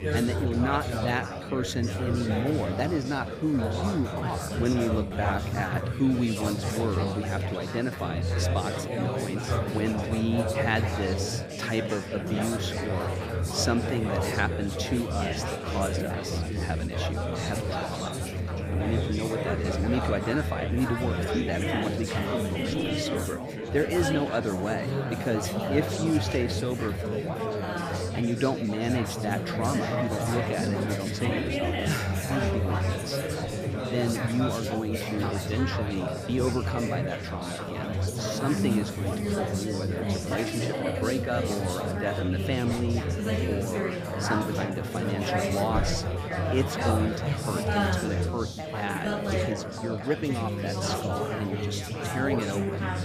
and that you're not that person anymore. That is not who you are. When we look back at who we once were, we have to identify the spots and the points when we had this type of abuse or Something that happened to us that caused us to have an issue, to have trauma. And we need to know what that is and we need to identify it. We need to work through that if we want to become emotionally sober. There is no other way because if you stay sober for a while and you don't manage that trauma, you don't look at it and you don't say to yourself, oh, I need to deal with this, then you are going to eventually be overcome by that trauma again. Something is going to trigger you, whether it's a relationship and a breakup or a death in the family. Or some kind of financial loss, it's going to hurt and it's going to hurt bad because you're ripping off that scar and you're just tearing it open.